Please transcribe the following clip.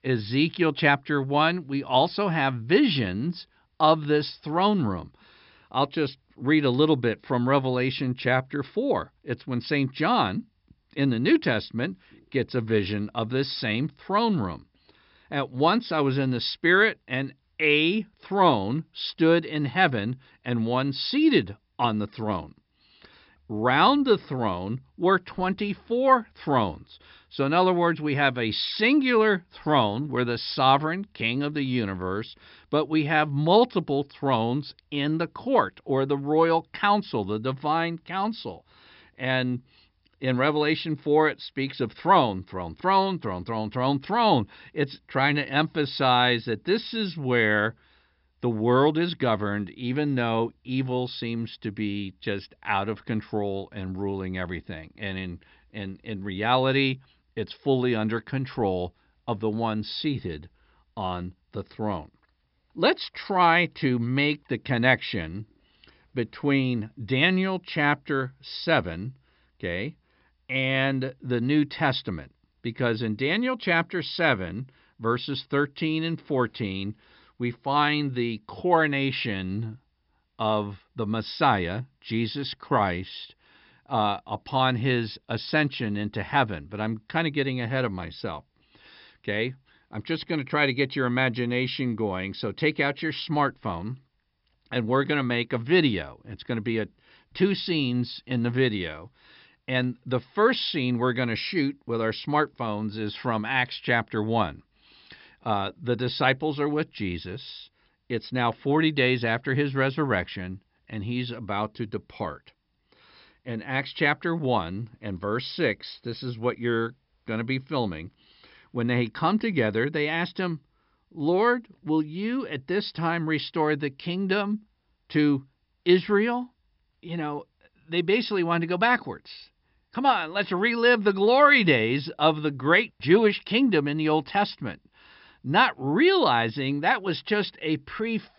Ezekiel chapter 1, we also have visions of this throne room. I'll just read a little bit from Revelation chapter 4. It's when St. John in the New Testament gets a vision of this same throne room. At once I was in the Spirit and a throne stood in heaven and one seated on the throne. Round the throne were 24 thrones. So, in other words, we have a singular throne, we're the sovereign king of the universe, but we have multiple thrones in the court or the royal council, the divine council. And in Revelation 4, it speaks of throne, throne, throne, throne, throne, throne, throne. It's trying to emphasize that this is where the world is governed, even though evil seems to be just out of control and ruling everything. And in, in, in reality, it's fully under control of the one seated on the throne. Let's try to make the connection between Daniel chapter 7, okay? And the New Testament, because in Daniel chapter 7, verses 13 and 14, we find the coronation of the Messiah, Jesus Christ, uh, upon his ascension into heaven. But I'm kind of getting ahead of myself, okay? I'm just gonna try to get your imagination going. So take out your smartphone, and we're gonna make a video. It's gonna be a, two scenes in the video. And the first scene we're going to shoot with our smartphones is from Acts chapter one. Uh, the disciples are with Jesus. It's now 40 days after His resurrection and he's about to depart. In Acts chapter 1 and verse 6, this is what you're going to be filming, when they come together, they asked him, "Lord, will you at this time restore the kingdom to Israel?" You know, they basically wanted to go backwards. Come on, let's relive the glory days of the great Jewish kingdom in the Old Testament. Not realizing that was just a